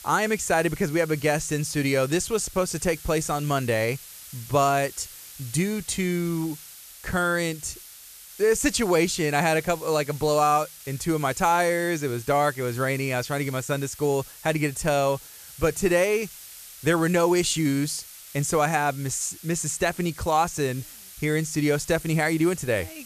i am excited because we have a guest in studio this was supposed to take place on monday but due to current situation i had a couple like a blowout in two of my tires it was dark it was rainy i was trying to get my son to school had to get a tow but today there were no issues and so i have Ms. mrs stephanie clausen here in studio, Stephanie, how are you doing today? Hey,